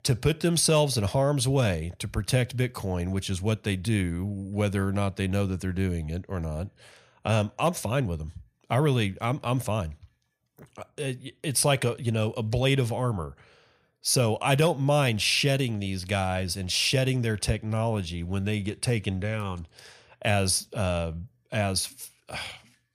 to put themselves in harm's way to protect bitcoin which is what they do whether or not they know that they're doing it or not um, i'm fine with them i really I'm, I'm fine it's like a you know a blade of armor so i don't mind shedding these guys and shedding their technology when they get taken down as uh, as